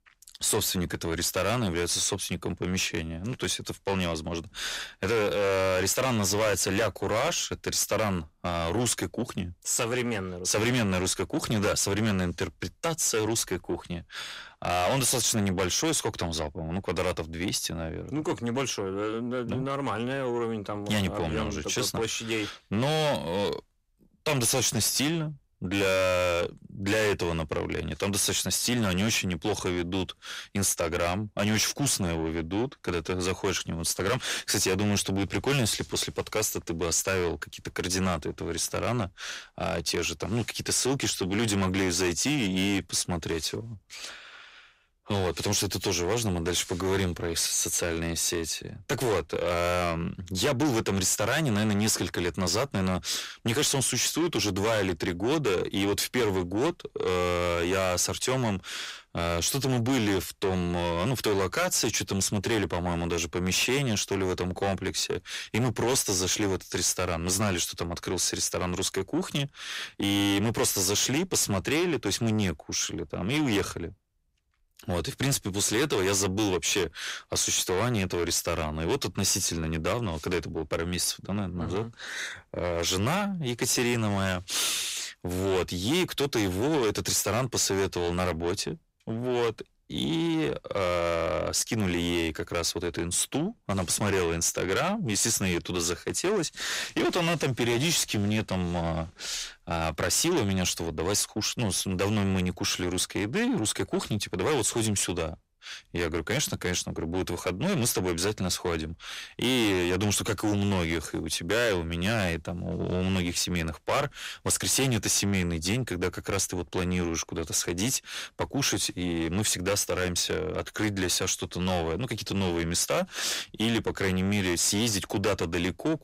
Собственник этого ресторана является собственником помещения. Ну, то есть это вполне возможно. Это э, ресторан называется Ля Кураж это ресторан э, русской кухни. Современной русской кухни, да. да. Современная интерпретация русской кухни. А он достаточно небольшой. Сколько там зал, по-моему? Ну, квадратов 200, наверное. Ну, как небольшой? Да. Нормальный да. уровень там Я не помню, уже такой, честно. Площадей. Но э, там достаточно стильно. Для, для этого направления. Там достаточно стильно. Они очень неплохо ведут Инстаграм. Они очень вкусно его ведут, когда ты заходишь к нему в Инстаграм. Кстати, я думаю, что будет прикольно, если после подкаста ты бы оставил какие-то координаты этого ресторана. Те же там, ну, какие-то ссылки, чтобы люди могли зайти и посмотреть его. Вот, потому что это тоже важно, мы дальше поговорим про их социальные сети. Так вот, э, я был в этом ресторане, наверное, несколько лет назад, наверное. Мне кажется, он существует уже два или три года. И вот в первый год э, я с Артемом э, что-то мы были в том, э, ну, в той локации, что-то мы смотрели, по-моему, даже помещение, что ли, в этом комплексе. И мы просто зашли в этот ресторан. Мы знали, что там открылся ресторан русской кухни. И мы просто зашли, посмотрели, то есть мы не кушали там, и уехали. Вот, и, в принципе, после этого я забыл вообще о существовании этого ресторана. И вот относительно недавно, когда это было пару месяцев да, наверное, назад, mm-hmm. жена Екатерина моя, вот, ей кто-то его, этот ресторан, посоветовал на работе. Вот. И э, скинули ей как раз вот эту инсту. Она посмотрела Инстаграм. Естественно, ей туда захотелось. И вот она там периодически мне там просила меня, что вот давай скушать, ну, давно мы не кушали русской еды, русской кухни, типа, давай вот сходим сюда. Я говорю, конечно, конечно, будет выходной, мы с тобой обязательно сходим. И я думаю, что как и у многих, и у тебя, и у меня, и там, у многих семейных пар, воскресенье это семейный день, когда как раз ты вот планируешь куда-то сходить, покушать, и мы всегда стараемся открыть для себя что-то новое, ну, какие-то новые места, или, по крайней мере, съездить куда-то далеко,